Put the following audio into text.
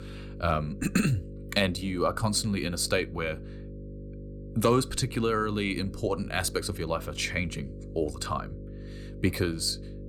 and you are constantly in a state where those particularly important aspects of your life are changing all the time because